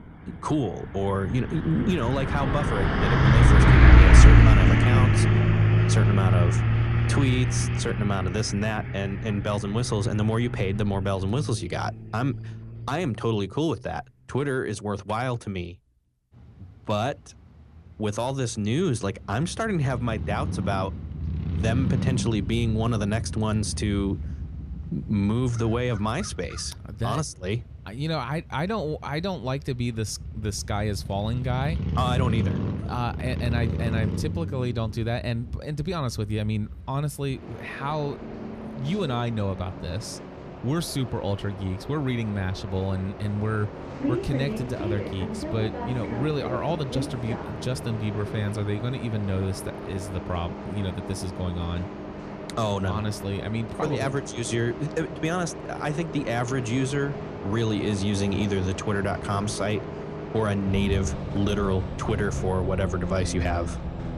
cool. Or you know you know like how Buffer did it when they first came out, you had a certain amount of accounts, certain amount of tweets, certain amount of this and that, and and bells and whistles. And the more you paid, the more bells and whistles you got. I'm I am totally cool with that. Twitter is worthwhile to me, but with all this news, like I'm starting to have my doubts about them potentially being one of the next ones to move the way of my space. That, honestly, you know i i don't I don't like to be this the sky is falling guy. Uh, I don't either, uh, and, and I and I typically don't do that. And and to be honest with you, I mean, honestly, how you and I know about this we're super ultra geeks we're reading mashable and, and we're we're connected to other geeks but you know really are all the justin Bieber, justin Bieber fans are they going to even know this that is the problem? you know that this is going on oh no honestly i mean probably for the average user to be honest i think the average user really is using either the twitter.com site or a native literal twitter for whatever device you have